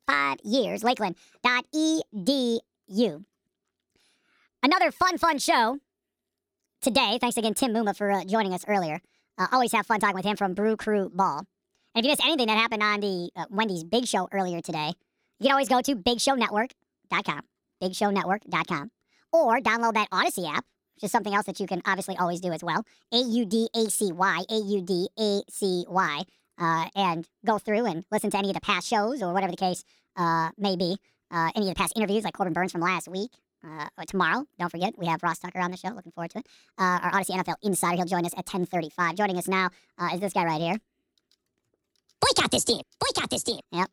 years, lakeland.edu. Another fun, fun show. Today thanks again Tim Muma for uh, joining us earlier. Uh, always have fun talking with him from Brew Crew Ball. And if you missed anything that happened on the uh, Wendy's Big Show earlier today, you can always go to bigshownetwork.com, bigshownetwork.com or download that Odyssey app, which is something else that you can obviously always do as well. A U D A C Y A U D A C Y uh and go through and listen to any of the past shows or whatever the case uh may be uh any of the past interviews like Corbin Burns from last week uh or tomorrow don't forget we have Ross Tucker on the show looking forward to it uh our Odyssey NFL insider he'll join us at 10:35 joining us now uh, is this guy right here boycott this team Boycott this team. Yep,